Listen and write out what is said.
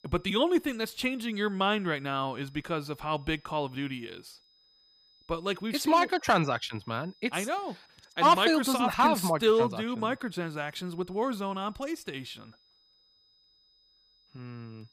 But the only thing that's changing your mind right now is because of how big Call of Duty is. But like we've it's still, microtransactions, man. It's, I know, and Microsoft can still microtransactions. do microtransactions with Warzone on PlayStation. Hmm.